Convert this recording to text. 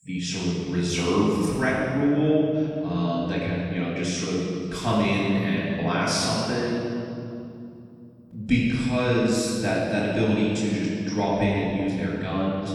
the sort of reserve threat rule uh, that can, you know, just sort of come in and blast something because that that ability to just drop in and use their guns